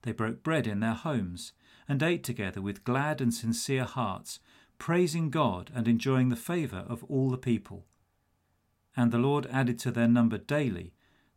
They broke bread in their homes and ate together with glad and sincere hearts, praising God and enjoying the favour of all the people. And the Lord added to their number daily